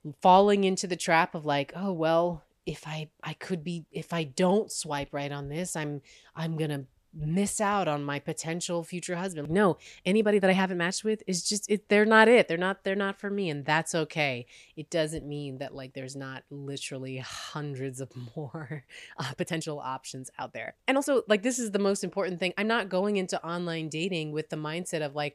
falling into the trap of like oh well if i i could be if i don't swipe right on this i'm i'm gonna miss out on my potential future husband. No, anybody that I haven't matched with is just it, they're not it. They're not they're not for me and that's okay. It doesn't mean that like there's not literally hundreds of more uh, potential options out there. And also, like this is the most important thing, I'm not going into online dating with the mindset of